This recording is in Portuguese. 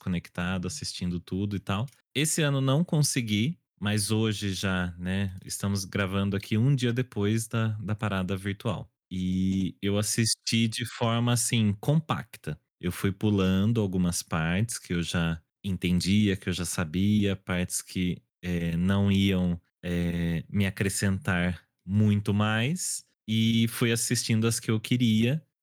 conectado assistindo tudo e tal. Esse ano não consegui, mas hoje já né estamos gravando aqui um dia depois da, da parada virtual e eu assisti de forma assim compacta, eu fui pulando algumas partes que eu já entendia, que eu já sabia, partes que é, não iam é, me acrescentar muito mais, e fui assistindo as que eu queria.